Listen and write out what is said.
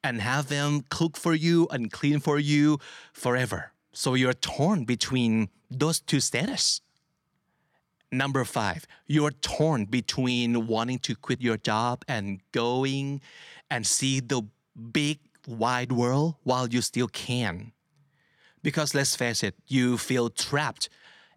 and have them cook for you and clean for you forever. So you're torn between those two status. Number five, you're torn between wanting to quit your job and going and see the Big wide world while you still can. Because let's face it, you feel trapped